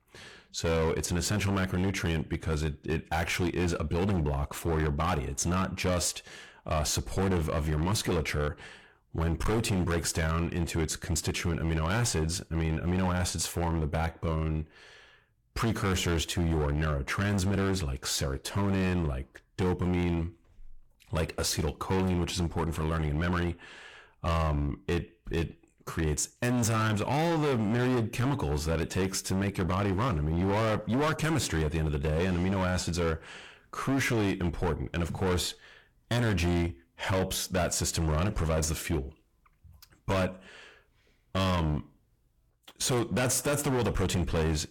So it's an essential macronutrient because it, it actually is a building block for your body. It's not just uh, supportive of your musculature. When protein breaks down into its constituent amino acids, I mean, amino acids form the backbone precursors to your neurotransmitters like serotonin, like dopamine, like acetylcholine, which is important for learning and memory. Um, it, it creates enzymes, all the myriad chemicals that it takes to make your body run. I mean, you are, you are chemistry at the end of the day, and amino acids are crucially important. And of course, energy helps that system run it provides the fuel but um so that's that's the role that protein plays